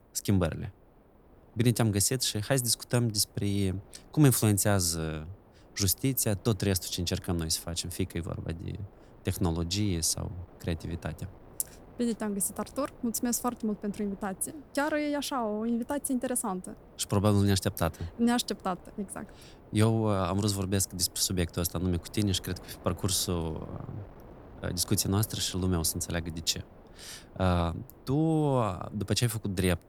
schimbările. Bine am găsit și hai să discutăm despre cum influențează justiția, tot restul ce încercăm noi să facem, fie că e vorba de tehnologie sau creativitate. Bine, te-am găsit, Artur. Mulțumesc foarte mult pentru invitație. Chiar e așa, o invitație interesantă. Și probabil neașteptată. Neașteptată, exact. Eu uh, am vrut să vorbesc despre subiectul ăsta, nume cu tine, și cred că pe parcursul uh, discuției noastre și lumea o să înțeleagă de ce. Uh, tu, după ce ai făcut